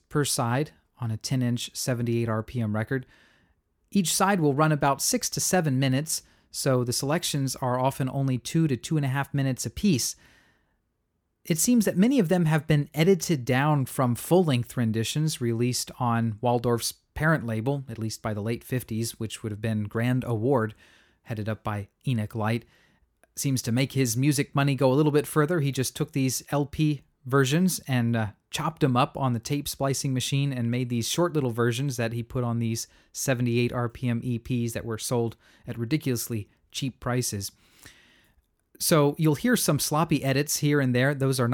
per side on a 10 inch 78 RPM record. Each side will run about six to seven minutes, so the selections are often only two to two and a half minutes apiece. It seems that many of them have been edited down from full length renditions released on Waldorf's parent label, at least by the late 50s, which would have been Grand Award, headed up by Enoch Light. Seems to make his music money go a little bit further. He just took these LP versions and uh, chopped them up on the tape splicing machine and made these short little versions that he put on these 78 RPM EPs that were sold at ridiculously cheap prices. So you'll hear some sloppy edits here and there. Those are